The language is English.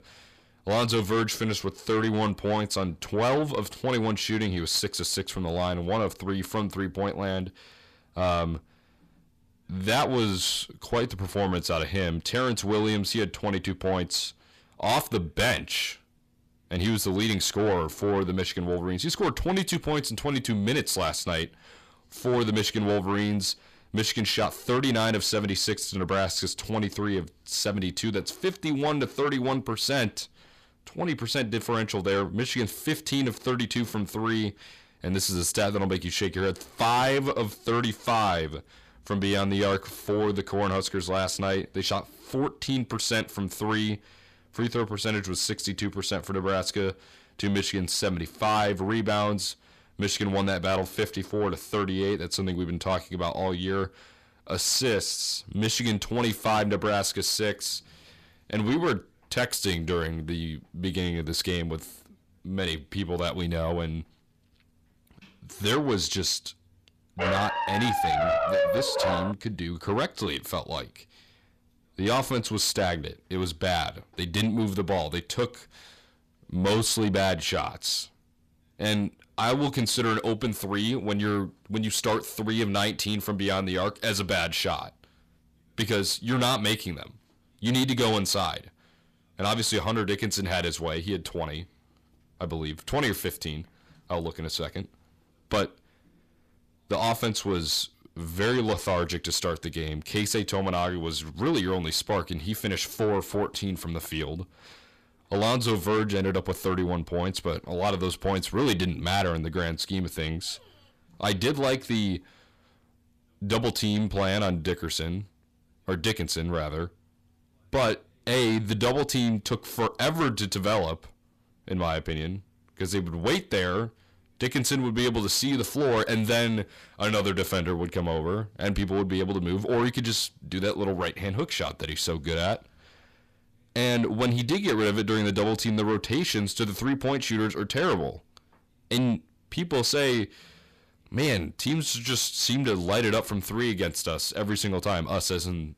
Alonzo Verge finished with 31 points on 12 of 21 shooting. He was 6 of 6 from the line, 1 of 3 from three point land. Um, that was quite the performance out of him. Terrence Williams, he had 22 points off the bench, and he was the leading scorer for the Michigan Wolverines. He scored 22 points in 22 minutes last night for the Michigan Wolverines. Michigan shot 39 of 76 to Nebraska's 23 of 72. That's 51 to 31 percent. Twenty percent differential there. Michigan, fifteen of thirty-two from three, and this is a stat that'll make you shake your head. Five of thirty-five from beyond the arc for the Huskers last night. They shot fourteen percent from three. Free throw percentage was sixty-two percent for Nebraska to Michigan seventy-five rebounds. Michigan won that battle fifty-four to thirty-eight. That's something we've been talking about all year. Assists, Michigan twenty-five, Nebraska six, and we were texting during the beginning of this game with many people that we know and there was just not anything that this team could do correctly it felt like the offense was stagnant it was bad they didn't move the ball they took mostly bad shots and i will consider an open 3 when you're when you start 3 of 19 from beyond the arc as a bad shot because you're not making them you need to go inside and obviously Hunter dickinson had his way he had 20 i believe 20 or 15 i'll look in a second but the offense was very lethargic to start the game kasei Tomanaga was really your only spark and he finished 4-14 from the field alonzo verge ended up with 31 points but a lot of those points really didn't matter in the grand scheme of things i did like the double team plan on dickinson or dickinson rather but a, the double team took forever to develop, in my opinion, because they would wait there. Dickinson would be able to see the floor, and then another defender would come over, and people would be able to move, or he could just do that little right hand hook shot that he's so good at. And when he did get rid of it during the double team, the rotations to the three point shooters are terrible. And people say, man, teams just seem to light it up from three against us every single time, us as in